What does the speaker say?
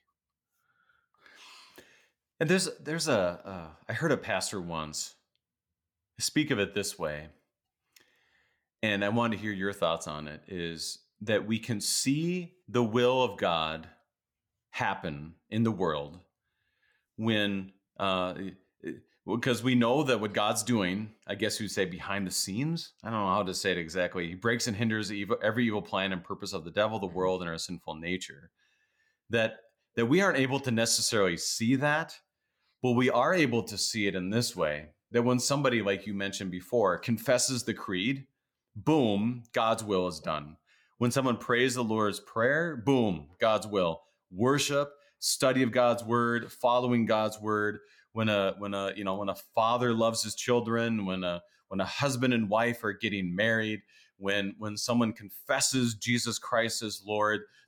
And there's there's a, uh, I heard a pastor once speak of it this way, and I wanted to hear your thoughts on it is that we can see the will of God happen in the world when. Uh, because we know that what God's doing, I guess you'd say behind the scenes, I don't know how to say it exactly. He breaks and hinders evil, every evil plan and purpose of the devil, the world, and our sinful nature. That, that we aren't able to necessarily see that, but we are able to see it in this way that when somebody, like you mentioned before, confesses the creed, boom, God's will is done. When someone prays the Lord's prayer, boom, God's will. Worship, study of god's word following god's word when a when a you know when a father loves his children when a when a husband and wife are getting married when when someone confesses jesus christ as lord